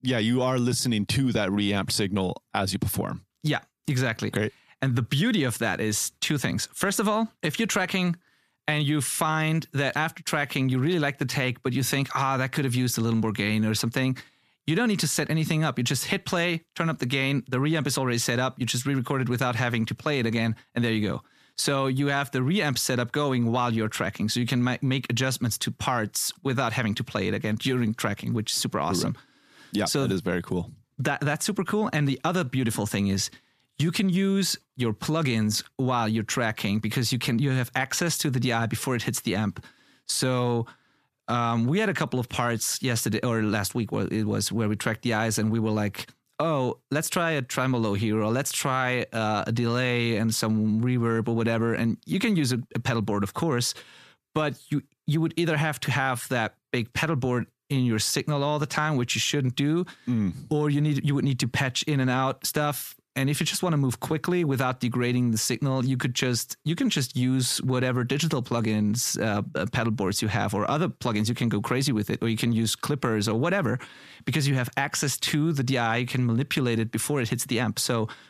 yeah, you are listening to that reamp signal as you perform. Yeah. Exactly. Great. And the beauty of that is two things. First of all, if you're tracking. And you find that after tracking, you really like the take, but you think, ah, that could have used a little more gain or something. You don't need to set anything up. You just hit play, turn up the gain. The reamp is already set up. You just re record it without having to play it again. And there you go. So you have the reamp setup up going while you're tracking. So you can make adjustments to parts without having to play it again during tracking, which is super awesome. Yeah, so that is very cool. That, that's super cool. And the other beautiful thing is, you can use your plugins while you're tracking because you can you have access to the DI before it hits the amp. So um, we had a couple of parts yesterday or last week. Where it was where we tracked the eyes and we were like, oh, let's try a tremolo here or let's try uh, a delay and some reverb or whatever. And you can use a, a pedal board, of course, but you you would either have to have that big pedal board in your signal all the time, which you shouldn't do, mm-hmm. or you need you would need to patch in and out stuff. And if you just want to move quickly without degrading the signal, you could just you can just use whatever digital plugins, uh, pedal boards you have, or other plugins. You can go crazy with it, or you can use clippers or whatever, because you have access to the DI, you can manipulate it before it hits the amp. So